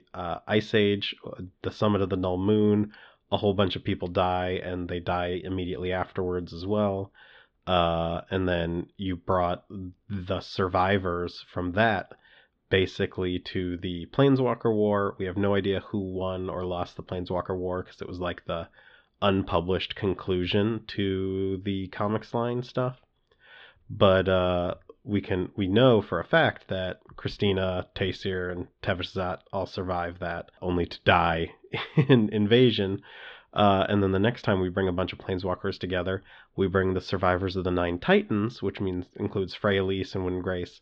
uh, ice age the summit of the null moon a whole bunch of people die and they die immediately afterwards as well uh and then you brought the survivors from that basically to the planeswalker war we have no idea who won or lost the planeswalker war because it was like the unpublished conclusion to the comics line stuff but uh we can, we know for a fact that Christina, Taysir, and Tevezat all survive that, only to die in invasion. Uh, and then the next time we bring a bunch of planeswalkers together, we bring the survivors of the Nine Titans, which means, includes Frey Elise and Windgrace,